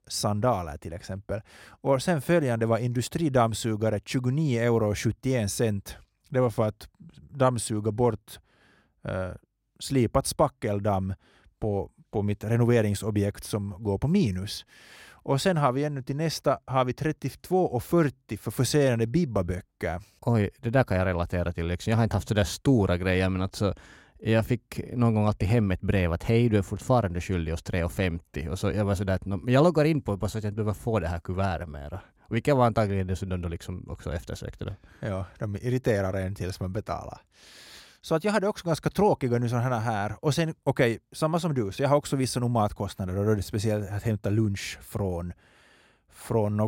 sandaler till exempel. Och sen följande var industridamsugare 29 euro 71 cent. Det var för att dammsuga bort eh, slipat spackeldamm på, på mitt renoveringsobjekt som går på minus. Och sen har vi ännu till nästa har vi 32 och 40 för förserande bibaböcker. Oj, det där kan jag relatera till. Jag har inte haft så där stora grejer, men alltså jag fick någon gång alltid hem ett brev att hej, du är fortfarande skyldig oss 3,50. Och så jag var loggar in på det så att jag behöver få det här kuvertet mera. Vilket var antagligen det som de då liksom också eftersökte. Det. Ja, de irriterar en tills man betalar. Så att jag hade också ganska tråkiga nu sådana här. Och sen, okej, okay, samma som du. så Jag har också vissa matkostnader. Då, då är det speciellt att hämta lunch från, från